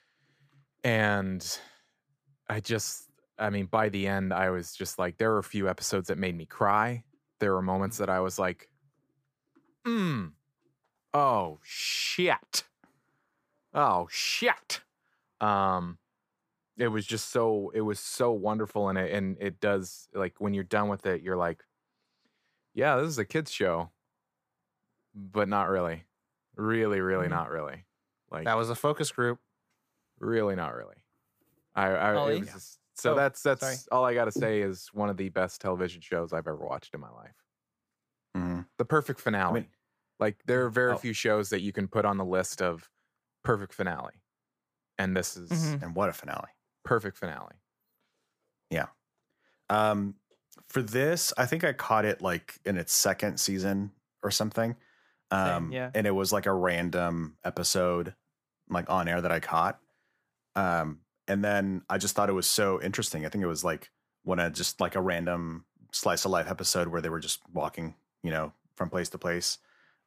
and i just i mean by the end i was just like there were a few episodes that made me cry there were moments that i was like mm, oh shit oh shit um it was just so it was so wonderful and it and it does like when you're done with it you're like yeah this is a kid's show but not really really really mm-hmm. not really like that was a focus group really not really i i it was yeah. just, so oh, that's that's sorry. all i gotta say is one of the best television shows i've ever watched in my life mm-hmm. the perfect finale I mean, like there are very oh. few shows that you can put on the list of perfect finale and this is mm-hmm. and what a finale perfect finale yeah um for this i think i caught it like in its second season or something um, yeah. and it was like a random episode like on air that I caught. Um, and then I just thought it was so interesting. I think it was like one of just like a random slice of life episode where they were just walking you know from place to place